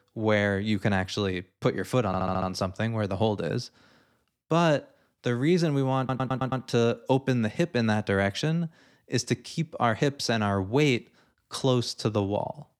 where you can actually put your foot on something where the hold is. But the reason we want to open the hip in that direction is to keep our hips and our weight close to the wall.